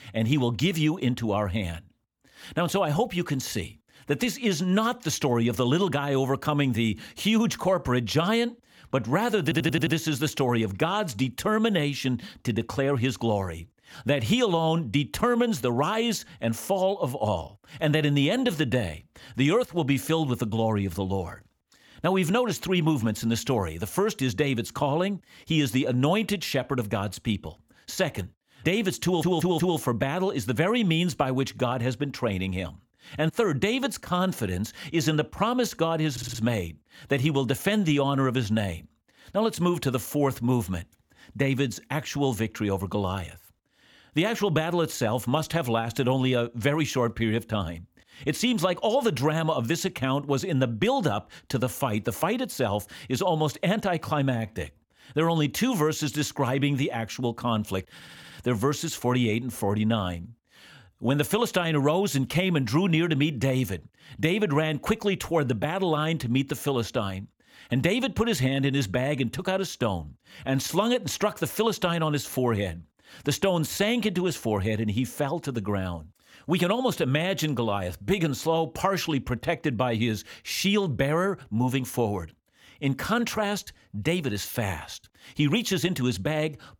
and he will give you into our hand now and so i hope you can see that this is not the story of the little guy overcoming the huge corporate giant but rather, this is the story of God's determination to declare his glory, that he alone determines the rise and fall of all, and that in the end of the day, the earth will be filled with the glory of the Lord. Now, we've noticed three movements in the story. The first is David's calling. He is the anointed shepherd of God's people. Second, David's tool for battle is the very means by which God has been training him. And third, David's confidence is in the promise God has made that he will defend the honor of his name. Now let's move to the fourth movement, David's actual victory over Goliath. The actual battle itself must have lasted only a very short period of time. It seems like all the drama of this account was in the build up to the fight. The fight itself is almost anticlimactic. There are only two verses describing the actual conflict, they're verses 48 and 49. When the Philistine arose and came and drew near to meet David, David ran quickly toward the battle line to meet the Philistine. And David put his hand in his bag and took out a stone and slung it and struck the Philistine on his forehead. The stone sank into his forehead and he fell to the ground. We can almost imagine Goliath, big and slow, partially protected by his shield bearer, moving forward. In contrast, David is fast. He reaches into his bag,